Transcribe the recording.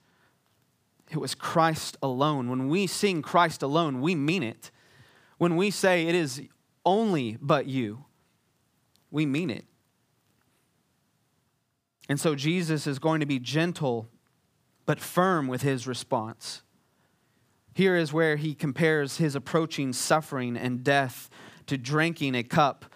It was Christ alone. When we sing Christ alone, we mean it. When we say it is only but you, we mean it. And so Jesus is going to be gentle but firm with his response. Here is where he compares his approaching suffering and death to drinking a cup